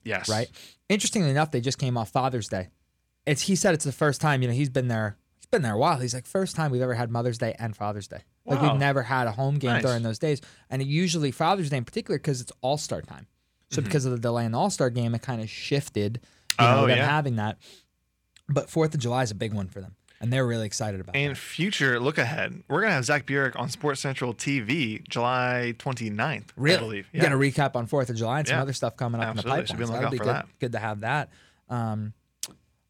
Yes. Right. Interestingly enough, they just came off Father's Day. It's he said it's the first time you know he's been there. He's been there a while. He's like first time we've ever had Mother's Day and Father's Day. Like wow. we've never had a home game nice. during those days. And it usually Father's Day in particular because it's all star time. So mm-hmm. because of the delay in the All-Star game, it kind of shifted oh, them yeah. having that. But Fourth of July is a big one for them. And they're really excited about it. In future, look ahead. We're gonna have Zach Burick on Sports Central TV July 29th, ninth really? I believe. Yeah. You're gonna recap on fourth of July and some yeah. other stuff coming up Absolutely. in the pipeline. So Should be, looking out be for good, that. good to have that. Um,